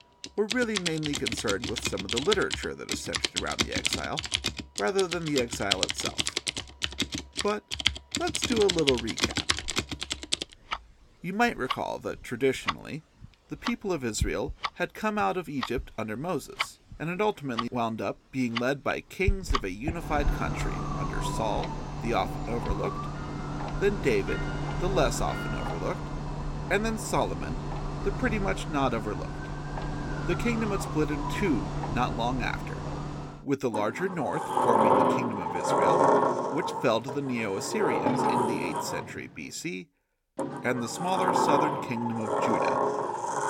we're really mainly concerned with some of the literature that is centered around the exile, rather than the exile itself. But let's do a little recap. You might recall that traditionally, the people of Israel had come out of Egypt under Moses, and had ultimately wound up being led by kings of a unified country under Saul the often overlooked, then David, the less often overlooked, and then Solomon, the pretty much not overlooked. The kingdom had split in two not long after, with the larger north forming the kingdom of Israel, which fell to the Neo-Assyrians in the 8th century BC, and the smaller southern kingdom of Judah,